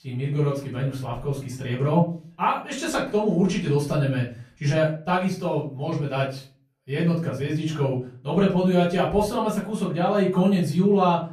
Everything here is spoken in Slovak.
Mirgorodský Benus, Slavkovský, Striebro. A ešte sa k tomu určite dostaneme, čiže takisto môžeme dať jednotka hviezdičkou. dobre podujate a posúvame sa kúsok ďalej, koniec júla,